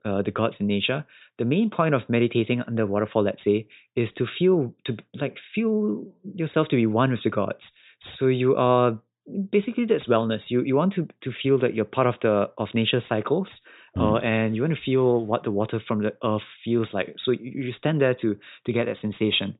the gods in nature the main point of meditating under waterfall let's say is to feel to like feel yourself to be one with the gods so you are Basically, that's wellness. You you want to, to feel that you're part of the of nature cycles, mm. uh, and you want to feel what the water from the earth feels like. So you stand there to to get that sensation.